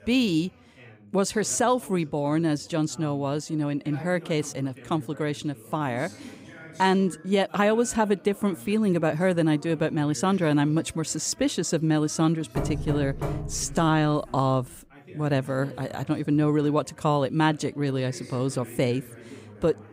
B was herself reborn as Jon Snow was, you know, in, in her case, in a conflagration of fire. And yet I always have a different feeling about her than I do about Melisandra. And I'm much more suspicious of Melisandra's particular style of whatever. I, I don't even know really what to call it magic, really, I suppose, or faith. But